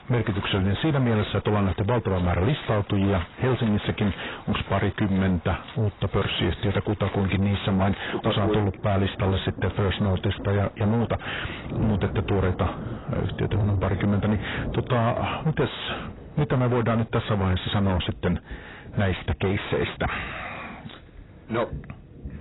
merkityksellinen siinä mielessä, että ollaan nähty valtava määrä listautujia. Helsingissäkin onko parikymmentä uutta pörssiyhtiötä, kutakuinkin niissä main osa on tullut päälistalle sitten First Noteista ja, ja, muuta, mutta että tuoreita yhtiöitä on pari parikymmentä. Niin, tota, mites, mitä me voidaan nyt tässä vaiheessa sanoa sitten? näistä keisseistä? No,